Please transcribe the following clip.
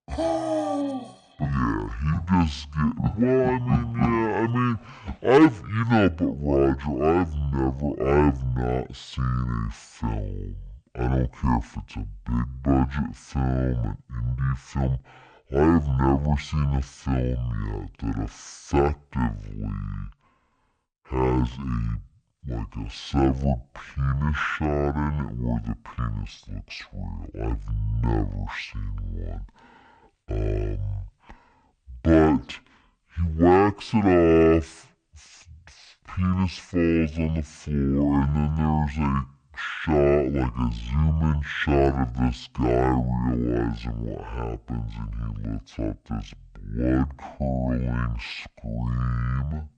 yeah, he just get. Well, I mean, yeah, I mean, I've, you know, but Roger, I've never, I have not seen a film. I don't care if it's a big budget film, an indie film. I have never seen a film yet that effectively has a, like, a severed penis shot in it where the penis looks real. I've never seen one. Um, but he whacks it off, penis falls on the floor, and then there's a shot, like a zoom-in shot of this guy realizing what happens, and he lets out this blood-curling scream.